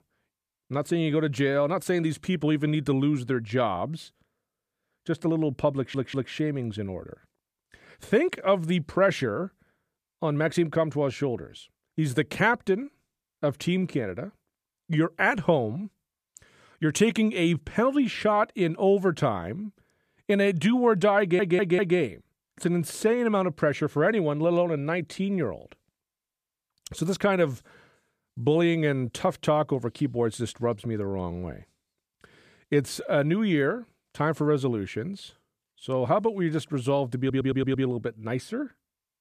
I'm not saying you go to jail. I'm not saying these people even need to lose their jobs. Just a little public shamings in order. Think of the pressure on Maxime Comtois' shoulders. He's the captain of Team Canada. You're at home. You're taking a penalty shot in overtime in a do or die game. It's an insane amount of pressure for anyone, let alone a 19 year old. So this kind of bullying and tough talk over keyboards just rubs me the wrong way it's a new year time for resolutions so how about we just resolve to be a little bit nicer